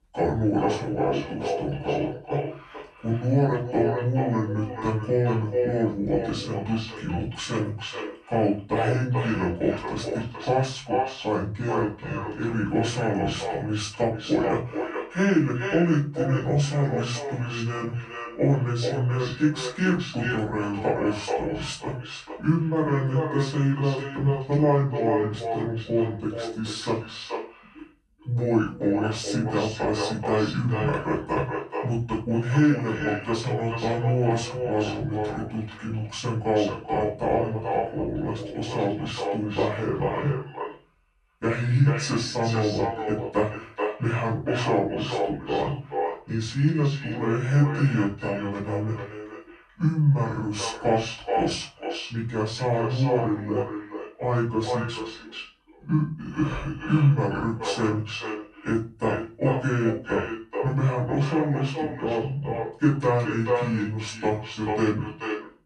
nuorisovaltuuston kautta. Kun nuoret on mulle nyt tämän kolme puolivuotisen tutkimuksen kautta henkilökohtaisesti kasvokkain kertonut eri osallistumistapoja, heille poliittinen osallistuminen on esimerkiksi kirpputoreilta ostamista. Ymmärrän, että se ei välttämättä lainvalmistelun kontekstissa voi olla sitä tai sitä ei ymmärretä, mutta kun heille vaikka sanotaan nuorisobarometritutkimuksen kautta, että ammattikoululaiset osallistuu vähemmän ja he itse sanovat, että mehän osallistutaan, niin siinä tulee heti jo tämmöinen ymmärryskatkos, mikä saa nuorille aikaisiksi y- y- y- ymmärryksen, että okei, okay, että no mehän osallistutaan, mutta ketään ei kiinnosta, joten